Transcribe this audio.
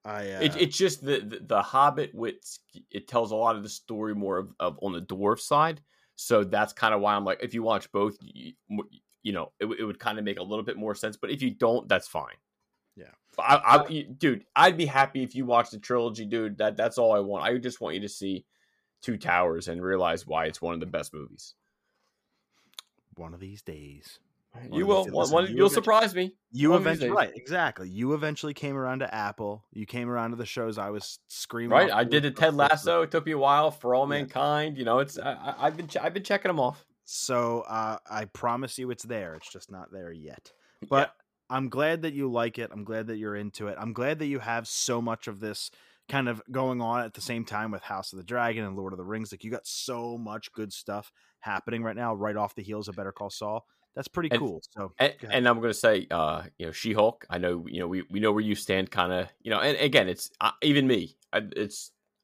I uh... it, it's just the the, the Hobbit, which it tells a lot of the story more of, of on the dwarf side. So that's kind of why I'm like, if you watch both, you know, it, it would kind of make a little bit more sense. But if you don't, that's fine. Yeah. I I dude, I'd be happy if you watched the trilogy, dude. That that's all I want. I just want you to see Two Towers and realize why it's one of the best movies. One of these days. You one these, will. You one, you'll you surprise me. You one eventually, right? Exactly. You eventually came around to Apple. You came around to the shows I was screaming. Right. I did a Ted Lasso. Front. It took me a while. For all yes. mankind, you know. It's. I, I've been. I've been checking them off. So uh, I promise you, it's there. It's just not there yet. But yeah. I'm glad that you like it. I'm glad that you're into it. I'm glad that you have so much of this kind of going on at the same time with House of the Dragon and Lord of the Rings. Like you got so much good stuff happening right now, right off the heels. of better call Saul. That's pretty and, cool. So, and, and I'm going to say, uh, you know, She-Hulk. I know, you know, we, we know where you stand, kind of, you know. And again, it's uh, even me. I, it's